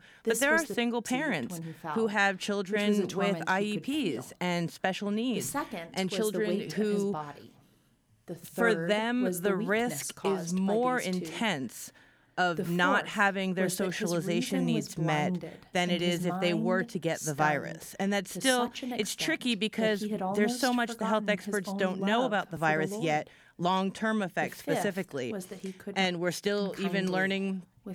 But there are single parents who have children with IEPs and special needs, and children who, for them, the risk is more intense of not having their socialization needs met. Than it is if they were to get the virus. And that's still, it's tricky because there's so much the health experts don't know about the virus yet, long term effects specifically. And we're still even learning,